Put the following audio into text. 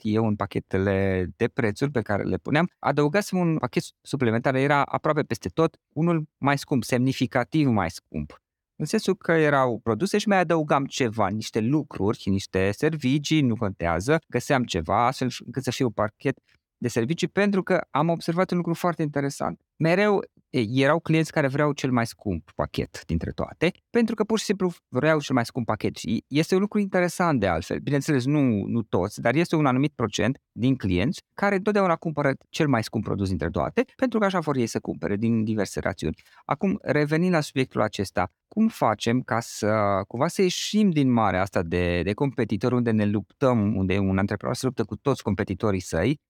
eu în pachetele de prețuri pe care le puneam, adăugasem un pachet suplimentar, era aproape peste tot unul mai scump, semnificativ mai scump. În sensul că erau produse și mai adăugam ceva, niște lucruri, și niște servicii, nu contează, găseam ceva astfel încât să fie un pachet de servicii, pentru că am observat un lucru foarte interesant. Mereu ei, erau clienți care vreau cel mai scump pachet dintre toate pentru că pur și simplu vreau cel mai scump pachet și este un lucru interesant de altfel, bineînțeles nu, nu toți, dar este un anumit procent din clienți care totdeauna cumpără cel mai scump produs dintre toate pentru că așa vor ei să cumpere din diverse rațiuni. Acum revenind la subiectul acesta. Cum facem ca să, cumva, să ieșim din marea asta de, de competitori unde ne luptăm, unde un antreprenor se luptă cu toți competitorii săi,